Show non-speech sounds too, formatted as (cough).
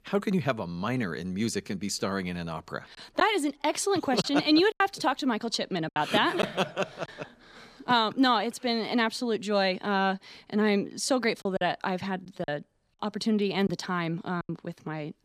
How can you have a minor in music and be starring in an opera? That is an excellent question, (laughs) and you would have to talk to Michael Chipman about that. (laughs) Um, no, it's been an absolute joy. Uh, and I'm so grateful that I've had the. Opportunity and the time um, with my